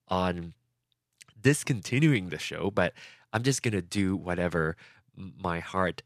on discontinuing the show but i'm just gonna do whatever my heart